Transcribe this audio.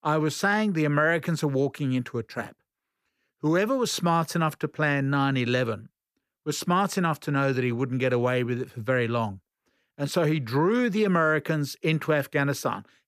I was saying the Americans are walking into a trap. Whoever was smart enough to plan 9 11. Was smart enough to know that he wouldn't get away with it for very long. And so he drew the Americans into Afghanistan